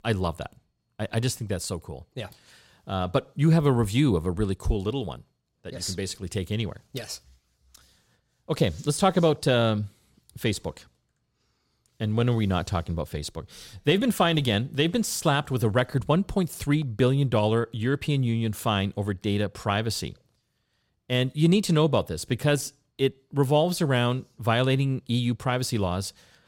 i love that i, I just think that's so cool yeah uh, but you have a review of a really cool little one that yes. you can basically take anywhere yes okay let's talk about uh, facebook and when are we not talking about Facebook? They've been fined again. They've been slapped with a record $1.3 billion European Union fine over data privacy. And you need to know about this because it revolves around violating EU privacy laws